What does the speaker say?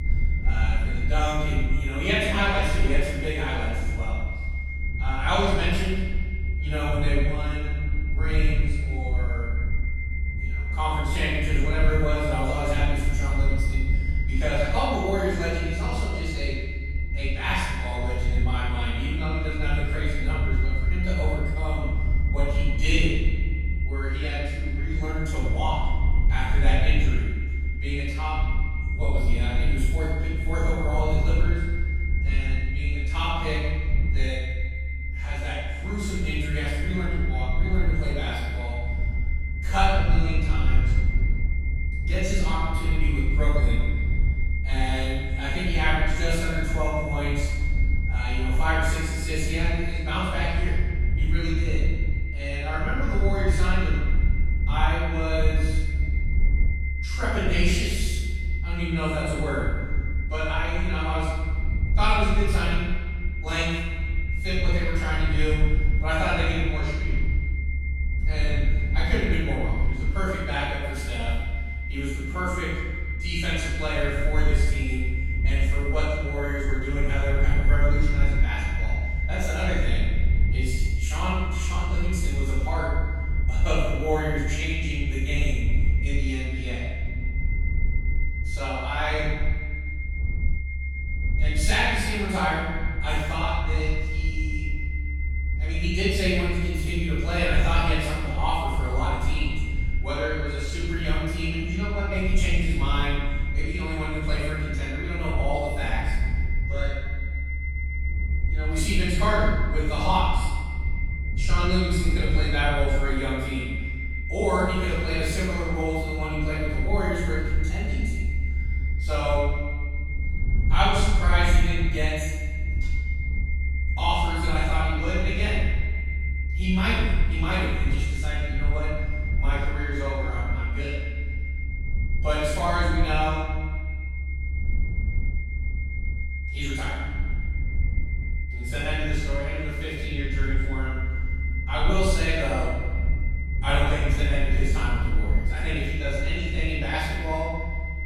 uh, for the dunk and you know he had some highlights too he had some big highlights as well uh, I always mentioned you know when they won rings or you know conference championships or whatever it was that I was always happiest for Sean Livingston because I called him a Warriors legend he's also just a a basketball legend in my mind even though he doesn't have the crazy numbers but for him to overcome what he did where he had to relearn to walk after that injury being a top what was he? I think he was fourth, fourth overall of the Clippers, and being a top pick that has that gruesome injury, has to relearn to walk, relearn to play basketball, cut a million times, gets his opportunity with Brooklyn, and I think he averaged just under twelve points, uh, you know, five or six assists. He had his bounce back year. He really did. And I remember when the Warriors signed him, I was trepidatious. I don't even know if that's a word. But I, you know, I was thought it was a good signing. Length, fit what they were trying to do, but I thought they needed more shooting. And I couldn't have been more wrong. He was the perfect backup for Steph. He was the perfect defensive player for this team and for what the Warriors were doing, how they were kind of revolutionizing basketball. That's the other thing is Sean Sean Livingston was a part of the Warriors changing the game in the NBA. So, I am sad to see him retire. I thought that he, I mean, he did say he wanted to continue to play, and I thought he had something to offer for a lot of teams, whether it was a super young team. And you know what? Maybe he changed his mind. Maybe he only wanted to play for a contender. We don't know all the facts. But, you know, we see Vince Carter with the Hawks. Sean Livingston could have played that role for a young team, or he could have played a similar role to the one he played with the Warriors for a contending team. So I was surprised he didn't get offers that I thought he would. And again, he might have. He might have. And just decided, you know what? My career's over. I'm I'm good. But as far as we know, he's retired. And it's the end of the story, end of a 15-year journey for him. I will say though, I don't think it's the end of his time with the Warriors. I think if he does anything in basketball.